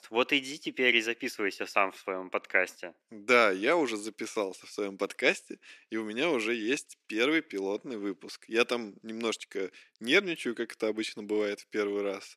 Вот иди теперь и записывайся сам в своем подкасте. Да, я уже записался. В в своем подкасте, и у меня уже есть первый пилотный выпуск. Я там немножечко нервничаю, как это обычно бывает в первый раз,